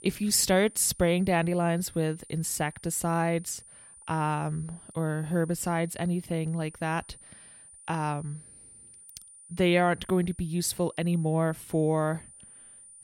If you start spraying dandelions with insecticides um, or herbicides, anything like that, um, they aren't going to be useful anymore for